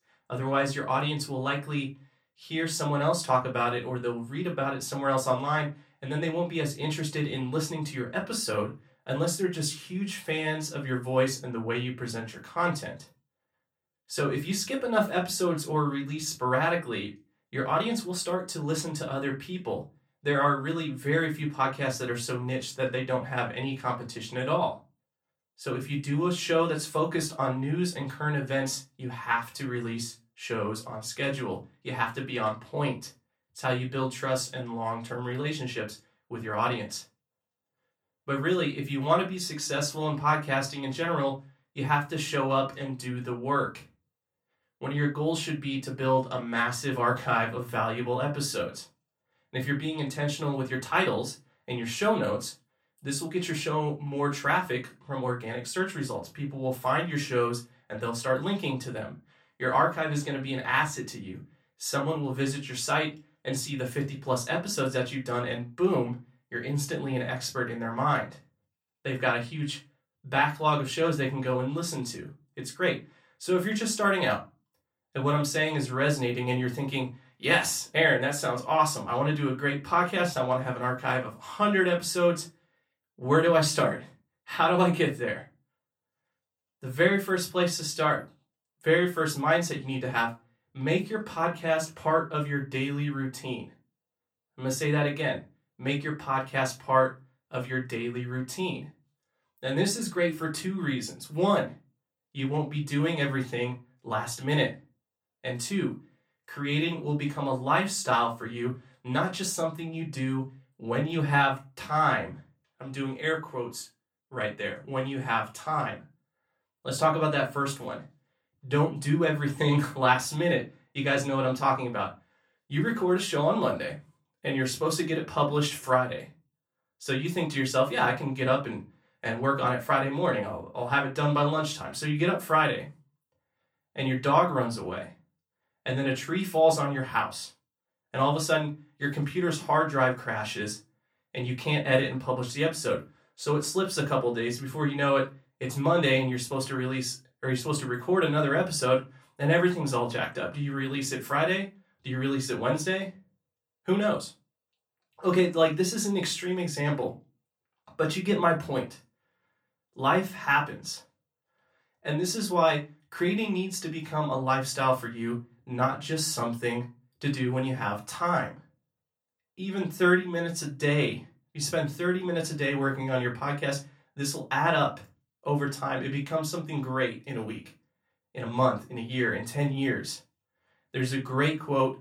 otherwise your audience will likely Hear someone else talk about it, or they'll read about it somewhere else online, and then they won't be as interested in listening to your episode unless they're just huge fans of your voice and the way you present your content. So, if you skip enough episodes or release sporadically, your audience will start to listen to other people. There are really very few podcasts that are so niche that they don't have any competition at all. So, if you do a show that's focused on news and current events, you have to release. Shows on schedule. You have to be on point. It's how you build trust and long term relationships with your audience. But really, if you want to be successful in podcasting in general, you have to show up and do the work. One of your goals should be to build a massive archive of valuable episodes. And if you're being intentional with your titles and your show notes, this will get your show more traffic from organic search results. People will find your shows and they'll start linking to them. Your archive is going to be an asset to you. Someone will visit your site and see the 50 plus episodes that you've done, and boom, you're instantly an expert in their mind. They've got a huge backlog of shows they can go and listen to. It's great. So, if you're just starting out and what I'm saying is resonating, and you're thinking, Yes, Aaron, that sounds awesome. I want to do a great podcast. I want to have an archive of 100 episodes. Where do I start? How do I get there? The very first place to start. Very first mindset you need to have make your podcast part of your daily routine. I'm gonna say that again make your podcast part of your daily routine. And this is great for two reasons. One, you won't be doing everything last minute. And two, creating will become a lifestyle for you, not just something you do when you have time. I'm doing air quotes right there when you have time. Let's talk about that first one. Don't do everything last minute. You guys know what I'm talking about. You record a show on Monday and you're supposed to get it published Friday. So you think to yourself, Yeah, I can get up and, and work on it Friday morning. I'll I'll have it done by lunchtime. So you get up Friday and your dog runs away and then a tree falls on your house and all of a sudden your computer's hard drive crashes and you can't edit and publish the episode. So it slips a couple of days before you know it, it's Monday and you're supposed to release Are you supposed to record another episode and everything's all jacked up? Do you release it Friday? Do you release it Wednesday? Who knows? Okay, like this is an extreme example, but you get my point. Life happens. And this is why creating needs to become a lifestyle for you, not just something to do when you have time. Even 30 minutes a day, you spend 30 minutes a day working on your podcast, this will add up. Over time, it becomes something great in a week, in a month, in a year, in 10 years. There's a great quote